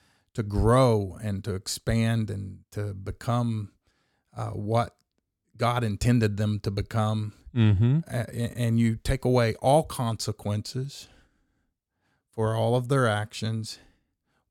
to grow and to expand and to become uh, what God intended them to become. Mm-hmm. Uh, and you take away all consequences for all of their actions.